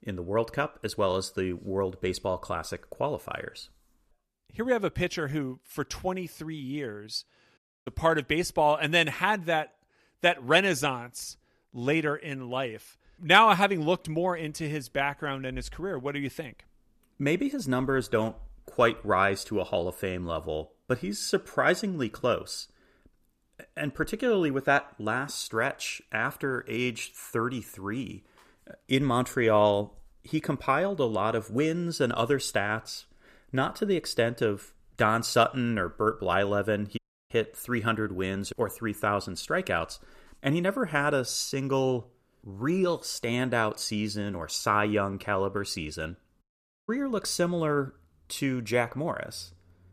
in the World Cup, as well as the World Baseball Classic qualifiers. Here we have a pitcher who, for 23 years, a part of baseball and then had that, that renaissance later in life. Now, having looked more into his background and his career, what do you think? Maybe his numbers don't quite rise to a Hall of Fame level, but he's surprisingly close. And particularly with that last stretch after age 33 in Montreal, he compiled a lot of wins and other stats, not to the extent of Don Sutton or Burt Blylevin. He hit 300 wins or 3,000 strikeouts, and he never had a single. Real standout season or Cy Young caliber season, career looks similar to Jack Morris.